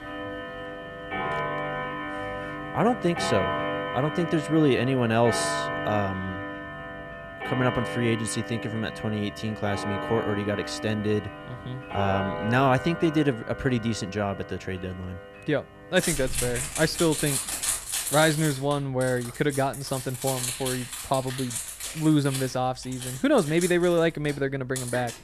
I don't think so. I don't think there's really anyone else um, coming up on free agency. Thinking from that 2018 class, I mean, Court already got extended. Mm-hmm. Um, no, I think they did a, a pretty decent job at the trade deadline. Yeah, I think that's fair. I still think Reisner's one where you could have gotten something for him before you probably lose him this off season. Who knows? Maybe they really like him. Maybe they're going to bring him back.